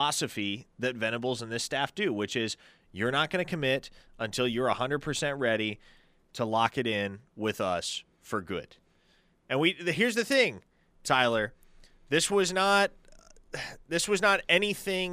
that Venables and this staff do, which is you're not going to commit until you're hundred percent ready to lock it in with us for good. And we, here's the thing, Tyler, this was not this was not